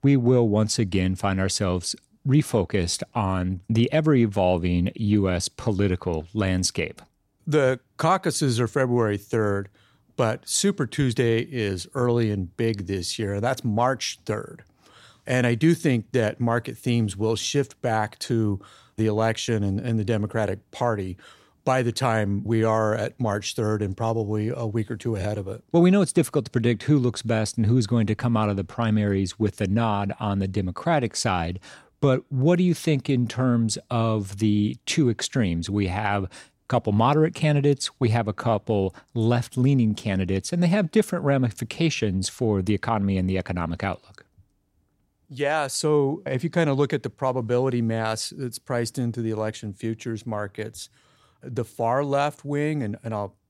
we will once again find ourselves refocused on the ever evolving U.S. political landscape. The caucuses are February 3rd, but Super Tuesday is early and big this year. That's March 3rd. And I do think that market themes will shift back to the election and, and the Democratic Party by the time we are at March 3rd and probably a week or two ahead of it. Well, we know it's difficult to predict who looks best and who's going to come out of the primaries with the nod on the Democratic side. but what do you think in terms of the two extremes we have, couple moderate candidates we have a couple left leaning candidates and they have different ramifications for the economy and the economic outlook yeah so if you kind of look at the probability mass that's priced into the election futures markets the far left wing and, and i'll